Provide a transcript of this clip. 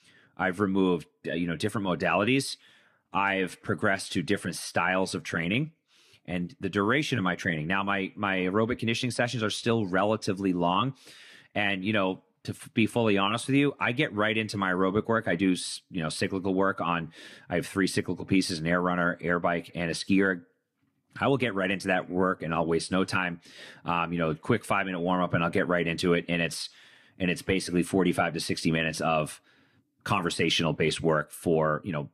I've removed uh, you know different modalities. I've progressed to different styles of training and the duration of my training. Now my my aerobic conditioning sessions are still relatively long, and you know. To be fully honest with you, I get right into my aerobic work. I do, you know, cyclical work on. I have three cyclical pieces: an air runner, air bike, and a skier. I will get right into that work, and I'll waste no time. Um, you know, quick five minute warm up, and I'll get right into it. And it's, and it's basically forty five to sixty minutes of conversational based work for you know,